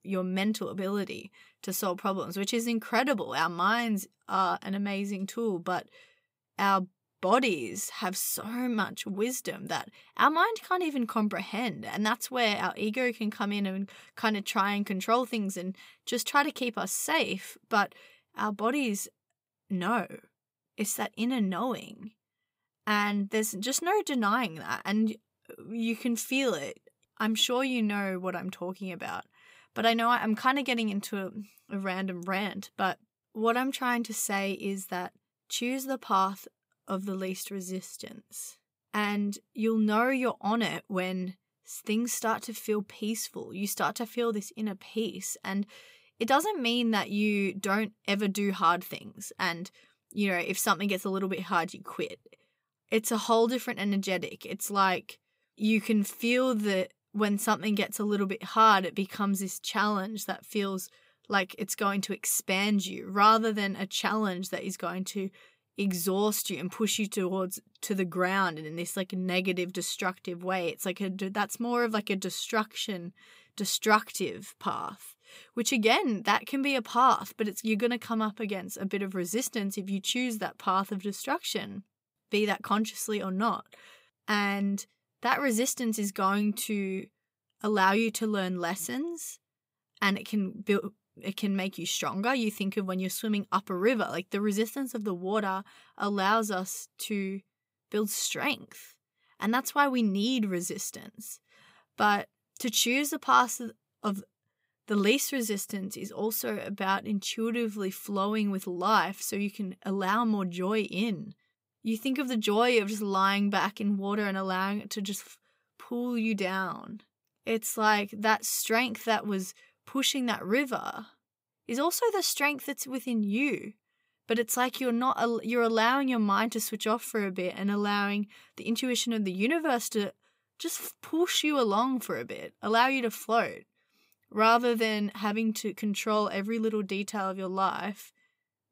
your mental ability to solve problems which is incredible our minds are an amazing tool but our bodies have so much wisdom that our mind can't even comprehend. And that's where our ego can come in and kind of try and control things and just try to keep us safe. But our bodies know it's that inner knowing. And there's just no denying that. And you can feel it. I'm sure you know what I'm talking about. But I know I'm kind of getting into a random rant. But what I'm trying to say is that. Choose the path of the least resistance, and you'll know you're on it when things start to feel peaceful. You start to feel this inner peace. And it doesn't mean that you don't ever do hard things. And, you know, if something gets a little bit hard, you quit. It's a whole different energetic. It's like you can feel that when something gets a little bit hard, it becomes this challenge that feels like it's going to expand you rather than a challenge that is going to exhaust you and push you towards to the ground And in this like negative destructive way it's like a, that's more of like a destruction destructive path which again that can be a path but it's you're going to come up against a bit of resistance if you choose that path of destruction be that consciously or not and that resistance is going to allow you to learn lessons and it can build it can make you stronger you think of when you're swimming up a river like the resistance of the water allows us to build strength and that's why we need resistance but to choose the path of the least resistance is also about intuitively flowing with life so you can allow more joy in you think of the joy of just lying back in water and allowing it to just pull you down it's like that strength that was pushing that river is also the strength that's within you but it's like you're not you're allowing your mind to switch off for a bit and allowing the intuition of the universe to just push you along for a bit allow you to float rather than having to control every little detail of your life